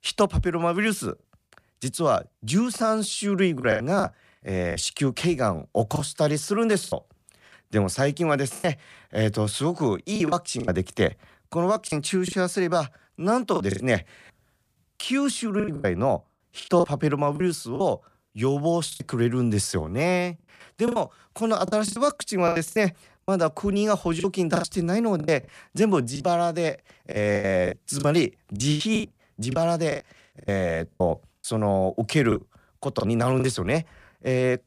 ヒトパピロマウイルス実は13種類ぐらいが、えー、子宮頸がんを起こしたりするんですよでも最近はですねえっ、ー、とすごくいいワクチンができてこのワクチン注射すればなんとですね9種類ぐらいのヒトパペロマウイルスを予防してくれるんですよね。でもこの新しいワクチンはですねまだ国が補助金出してないので全部自腹で、えー、つまり自費自腹でえっ、ー、とその受けることになるんですよね。えー、